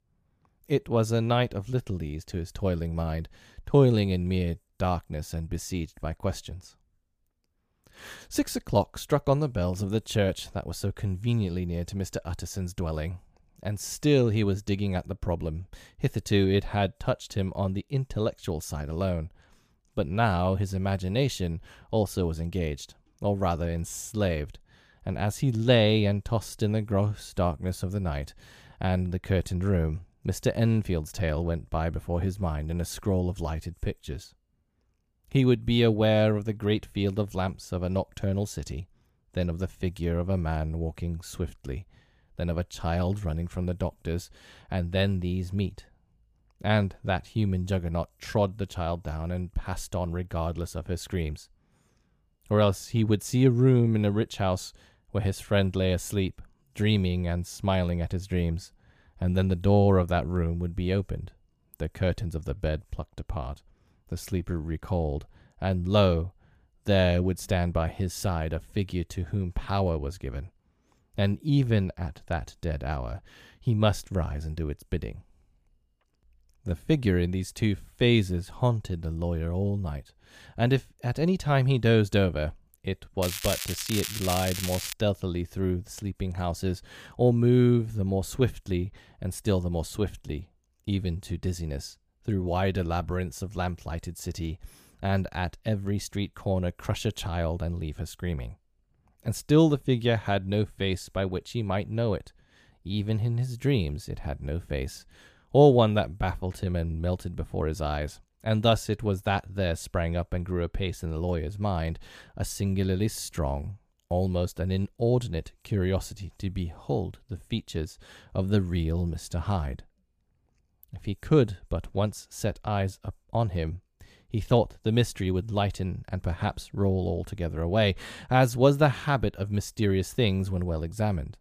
It was a night of little ease to his toiling mind, toiling in mere darkness and besieged by questions. Six o'clock struck on the bells of the church that was so conveniently near to Mr. Utterson's dwelling, and still he was digging at the problem. Hitherto it had touched him on the intellectual side alone, but now his imagination also was engaged, or rather enslaved. And as he lay and tossed in the gross darkness of the night and the curtained room, Mr. Enfield's tale went by before his mind in a scroll of lighted pictures. He would be aware of the great field of lamps of a nocturnal city, then of the figure of a man walking swiftly, then of a child running from the doctor's, and then these meet, and that human juggernaut trod the child down and passed on regardless of her screams. Or else he would see a room in a rich house. Where his friend lay asleep, dreaming and smiling at his dreams, and then the door of that room would be opened, the curtains of the bed plucked apart, the sleeper recalled, and lo! there would stand by his side a figure to whom power was given, and even at that dead hour he must rise and do its bidding. The figure in these two phases haunted the lawyer all night, and if at any time he dozed over, it was but to see it glide more stealthily through the sleeping houses, or move the more swiftly, and still the more swiftly, even to dizziness, through wider labyrinths of lamp lighted city, and at every street corner crush a child and leave her screaming. And still the figure had no face by which he might know it. Even in his dreams it had no face, or one that baffled him and melted before his eyes. And thus it was that there sprang up and grew apace in the lawyer's mind, a singularly strong, almost an inordinate curiosity to behold the features of the real Mr. Hyde. If he could but once set eyes upon him, he thought the mystery would lighten and perhaps roll altogether away, as was the habit of mysterious things when well examined,